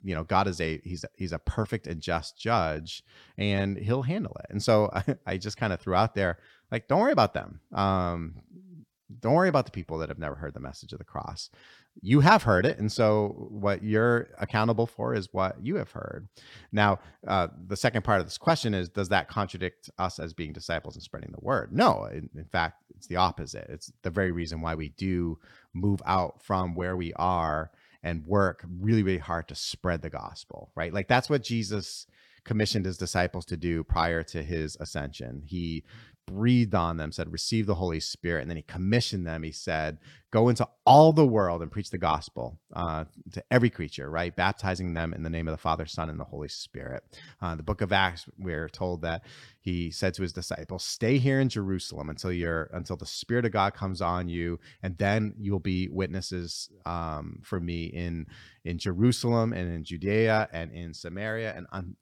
you know god is a he's he's a perfect and just judge and he'll handle it and so i, I just kind of threw out there like don't worry about them um don't worry about the people that have never heard the message of the cross. You have heard it. And so, what you're accountable for is what you have heard. Now, uh, the second part of this question is Does that contradict us as being disciples and spreading the word? No. In, in fact, it's the opposite. It's the very reason why we do move out from where we are and work really, really hard to spread the gospel, right? Like, that's what Jesus commissioned his disciples to do prior to his ascension. He Breathed on them, said, receive the Holy Spirit. And then he commissioned them, he said go into all the world and preach the gospel uh, to every creature right baptizing them in the name of the father son and the holy spirit uh, the book of acts we're told that he said to his disciples stay here in jerusalem until you're until the spirit of god comes on you and then you'll be witnesses um, for me in in jerusalem and in judea and in samaria and